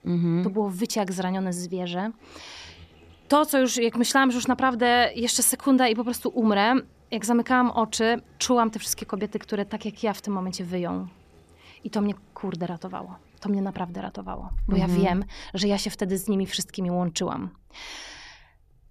To było wycie jak zranione zwierzę. To co już jak myślałam, że już naprawdę jeszcze sekunda i po prostu umrę, jak zamykałam oczy, czułam te wszystkie kobiety, które tak jak ja w tym momencie wyją. I to mnie kurde ratowało. To mnie naprawdę ratowało, bo mm-hmm. ja wiem, że ja się wtedy z nimi wszystkimi łączyłam.